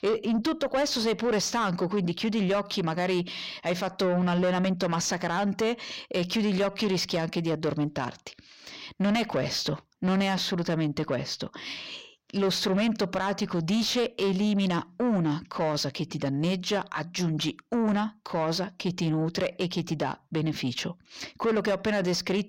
E in tutto questo sei pure stanco, quindi chiudi gli occhi. Magari hai fatto un allenamento massacrante e chiudi gli occhi, rischi anche di addormentarti. Non è questo, non è assolutamente questo. Lo strumento pratico dice elimina una cosa che ti danneggia, aggiungi una cosa che ti nutre e che ti dà beneficio. Quello che ho appena